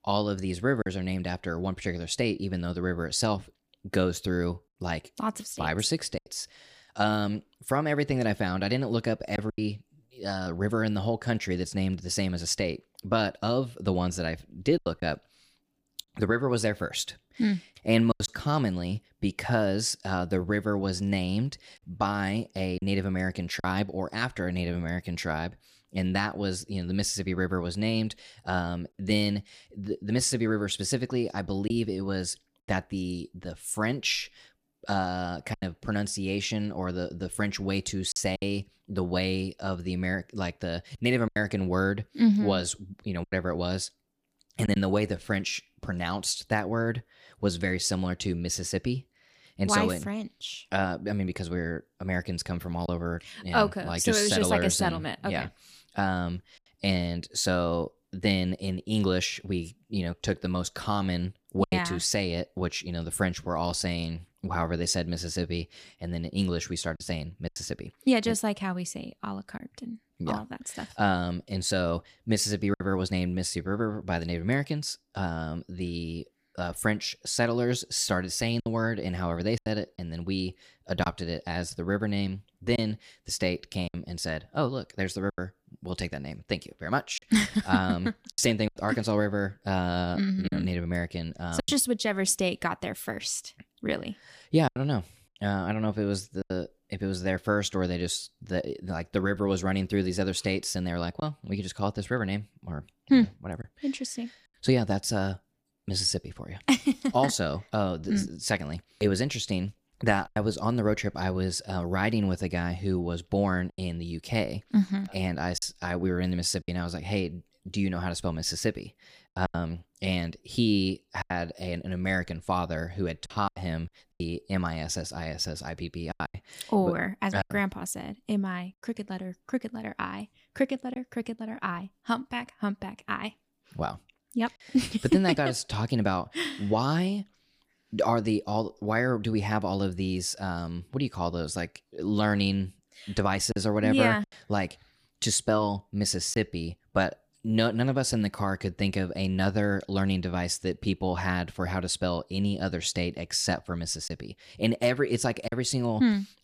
all of these rivers are named after one particular state even though the river itself goes through like lots of states. five or six states um, from everything that i found i didn't look up every uh, river in the whole country that's named the same as a state but of the ones that i did look up the river was there first mm. and most commonly because uh, the river was named by a native american tribe or after a native american tribe and that was you know the mississippi river was named um, then the, the mississippi river specifically i believe it was that the the french uh, kind of pronunciation, or the the French way to say the way of the American, like the Native American word mm-hmm. was, you know, whatever it was, and then the way the French pronounced that word was very similar to Mississippi, and Why so it, French. Uh, I mean, because we're Americans, come from all over, you know, okay. Like so it was just like a settlement, and, okay. yeah. Um, and so then in English, we you know took the most common. Way yeah. to say it, which you know, the French were all saying however they said Mississippi, and then in English, we started saying Mississippi, yeah, just it, like how we say a la carte and yeah. all that stuff. Um, and so Mississippi River was named Mississippi River by the Native Americans. Um, the uh, French settlers started saying the word and however they said it, and then we adopted it as the river name. Then the state came and said, Oh, look, there's the river we'll take that name thank you very much um, same thing with arkansas river uh, mm-hmm. you know native american um, so just whichever state got there first really yeah i don't know uh, i don't know if it was the if it was there first or they just the like the river was running through these other states and they were like well we could just call it this river name or hmm. know, whatever interesting so yeah that's uh mississippi for you also oh th- mm. secondly it was interesting that I was on the road trip. I was uh, riding with a guy who was born in the UK mm-hmm. and I, I, we were in the Mississippi and I was like, hey, do you know how to spell Mississippi? Um, and he had a, an American father who had taught him the M-I-S-S-I-S-S-I-P-P-I. Or but, as my uh, grandpa said, M-I, crooked letter, crooked letter, I, crooked letter, crooked letter, I, humpback, humpback, I. Wow. Yep. But then that guy was talking about why... Are the all why are do we have all of these? Um, what do you call those like learning devices or whatever? Like to spell Mississippi, but no, none of us in the car could think of another learning device that people had for how to spell any other state except for Mississippi. And every it's like every single Hmm.